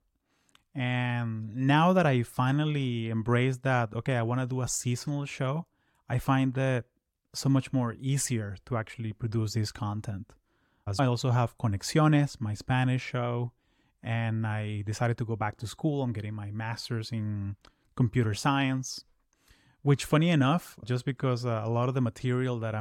And now that I finally embraced that okay, I wanna do a seasonal show, I find that so much more easier to actually produce this content i also have conexiones my spanish show and i decided to go back to school i'm getting my master's in computer science which funny enough just because a lot of the material that